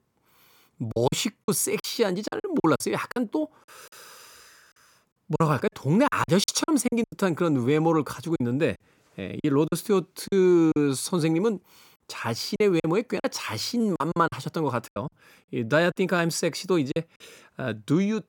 멋있고 섹시한지 잘 몰랐어요 약간 또 뭐라고 할까요 동네 아저씨처럼 생긴 듯한 그런 외모를 가지고 있는데 이 로드스튜어트 선생님은 자신의 외모에 꽤나 자신만만하셨던 것 같아요. Do I think I'm sexy도 이제 아, Do you